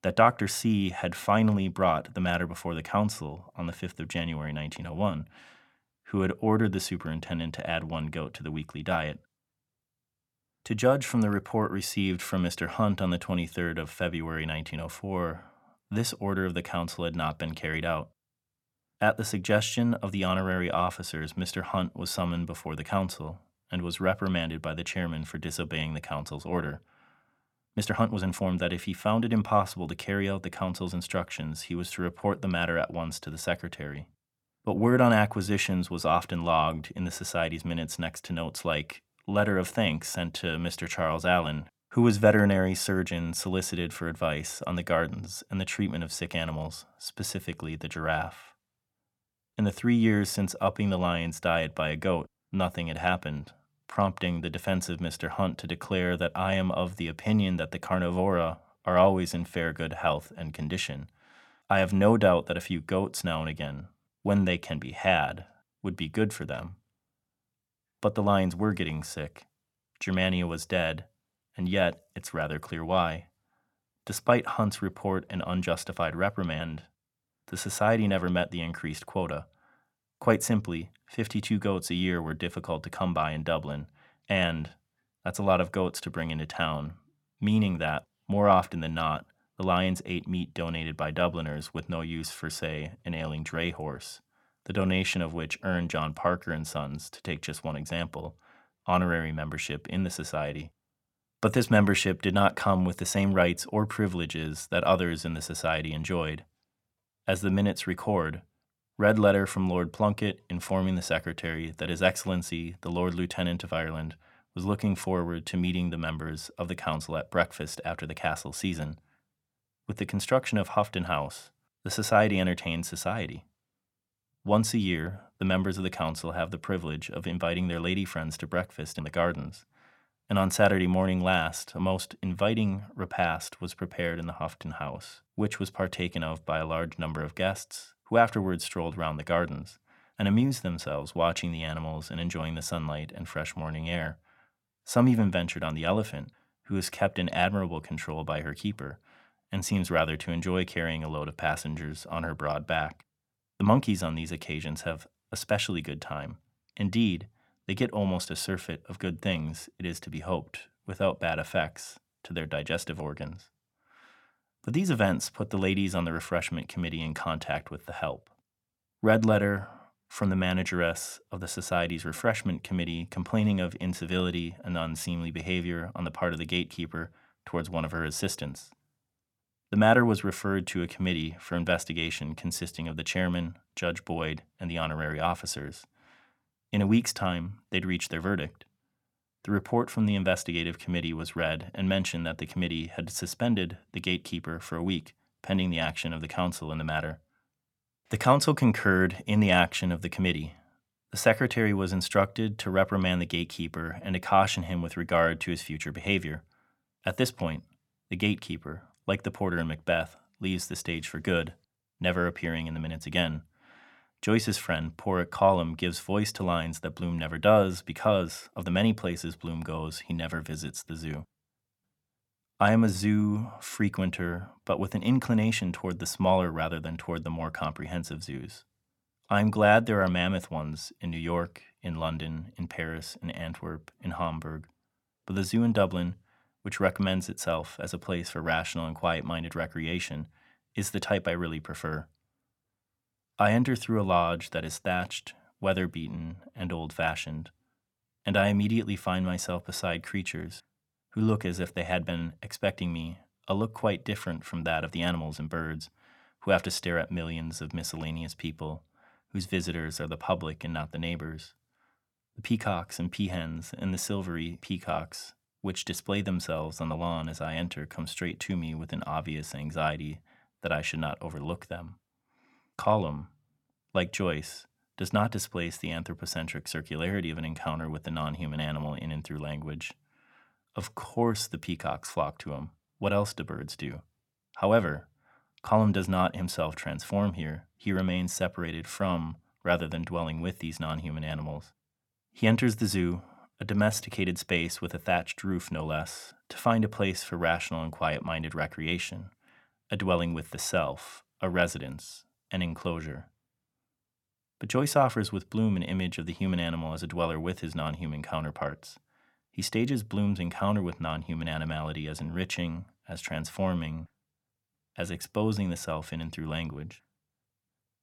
That Dr. C had finally brought the matter before the Council on the 5th of January, 1901, who had ordered the superintendent to add one goat to the weekly diet. To judge from the report received from Mr. Hunt on the 23rd of February, 1904, this order of the Council had not been carried out. At the suggestion of the honorary officers Mr Hunt was summoned before the council and was reprimanded by the chairman for disobeying the council's order. Mr Hunt was informed that if he found it impossible to carry out the council's instructions he was to report the matter at once to the secretary. But word on acquisitions was often logged in the society's minutes next to notes like letter of thanks sent to Mr Charles Allen who was veterinary surgeon solicited for advice on the gardens and the treatment of sick animals specifically the giraffe. In the three years since upping the lion's diet by a goat, nothing had happened, prompting the defensive Mr. Hunt to declare that I am of the opinion that the carnivora are always in fair good health and condition. I have no doubt that a few goats now and again, when they can be had, would be good for them. But the lions were getting sick. Germania was dead, and yet it's rather clear why. Despite Hunt's report and unjustified reprimand, the society never met the increased quota. Quite simply, fifty two goats a year were difficult to come by in Dublin, and that's a lot of goats to bring into town. Meaning that, more often than not, the lions ate meat donated by Dubliners with no use for, say, an ailing dray horse, the donation of which earned John Parker and Sons, to take just one example, honorary membership in the society. But this membership did not come with the same rights or privileges that others in the society enjoyed. As the minutes record, read letter from Lord Plunkett informing the Secretary that His Excellency, the Lord Lieutenant of Ireland, was looking forward to meeting the members of the Council at breakfast after the castle season. With the construction of Houghton House, the Society entertained society. Once a year, the members of the Council have the privilege of inviting their lady friends to breakfast in the gardens, and on Saturday morning last, a most inviting repast was prepared in the Houghton House which was partaken of by a large number of guests who afterwards strolled round the gardens and amused themselves watching the animals and enjoying the sunlight and fresh morning air some even ventured on the elephant who is kept in admirable control by her keeper and seems rather to enjoy carrying a load of passengers on her broad back the monkeys on these occasions have especially good time indeed they get almost a surfeit of good things it is to be hoped without bad effects to their digestive organs but these events put the ladies on the refreshment committee in contact with the help. Red letter from the manageress of the society's refreshment committee complaining of incivility and unseemly behavior on the part of the gatekeeper towards one of her assistants. The matter was referred to a committee for investigation consisting of the chairman, Judge Boyd, and the honorary officers. In a week's time, they'd reached their verdict. The report from the investigative committee was read and mentioned that the committee had suspended the gatekeeper for a week, pending the action of the council in the matter. The council concurred in the action of the committee. The secretary was instructed to reprimand the gatekeeper and to caution him with regard to his future behavior. At this point, the gatekeeper, like the porter in Macbeth, leaves the stage for good, never appearing in the minutes again. Joyce's friend, Porrick Colum, gives voice to lines that Bloom never does because, of the many places Bloom goes, he never visits the zoo. I am a zoo frequenter, but with an inclination toward the smaller rather than toward the more comprehensive zoos. I am glad there are mammoth ones in New York, in London, in Paris, in Antwerp, in Hamburg. But the zoo in Dublin, which recommends itself as a place for rational and quiet-minded recreation, is the type I really prefer. I enter through a lodge that is thatched, weather beaten, and old fashioned, and I immediately find myself beside creatures who look as if they had been expecting me a look quite different from that of the animals and birds who have to stare at millions of miscellaneous people, whose visitors are the public and not the neighbors. The peacocks and peahens and the silvery peacocks which display themselves on the lawn as I enter come straight to me with an obvious anxiety that I should not overlook them. Column, like Joyce, does not displace the anthropocentric circularity of an encounter with the non human animal in and through language. Of course, the peacocks flock to him. What else do birds do? However, Column does not himself transform here. He remains separated from, rather than dwelling with these non human animals. He enters the zoo, a domesticated space with a thatched roof no less, to find a place for rational and quiet minded recreation, a dwelling with the self, a residence. And enclosure. But Joyce offers with Bloom an image of the human animal as a dweller with his non human counterparts. He stages Bloom's encounter with non human animality as enriching, as transforming, as exposing the self in and through language.